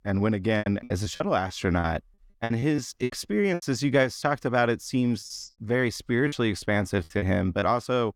and went again as a shuttle astronaut and his experiences as you guys talked about it seems very spiritually expansive to him but also,